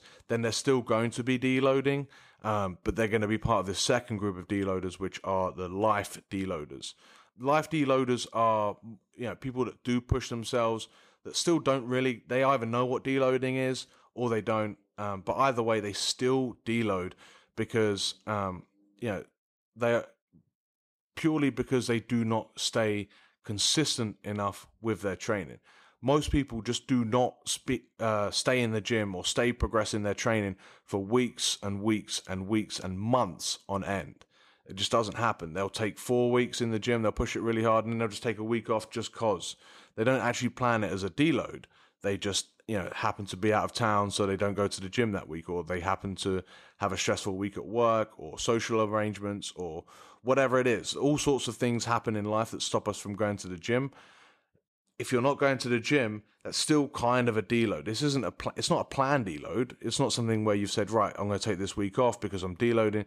then they're still going to be deloading. Um, but they're going to be part of the second group of deloaders, which are the life deloaders. Life deloaders are, you know, people that do push themselves that still don't really. They either know what deloading is or they don't. Um, but either way, they still deload because, um, you know, they are purely because they do not stay consistent enough with their training. Most people just do not spe- uh, stay in the gym or stay progressing their training for weeks and weeks and weeks and months on end. It just doesn't happen. They'll take four weeks in the gym, they'll push it really hard, and then they'll just take a week off just because they don't actually plan it as a deload. They just, you know, happen to be out of town, so they don't go to the gym that week, or they happen to have a stressful week at work or social arrangements or whatever it is. All sorts of things happen in life that stop us from going to the gym. If you're not going to the gym, that's still kind of a deload. This isn't a; pl- it's not a planned deload. It's not something where you have said, "Right, I'm going to take this week off because I'm deloading."